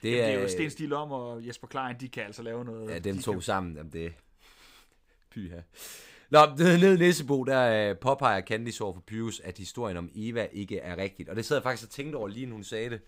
Det, Jamen, det er jo et stil om, og Jesper Klein, de kan altså lave noget. Ja, dem de to kan... sammen. om det er pyha. Nå, nede i Næsebo, der påpeger Candice over for Pyrus, at historien om Eva ikke er rigtigt. Og det sidder jeg faktisk og tænkte over lige, nu hun sagde det.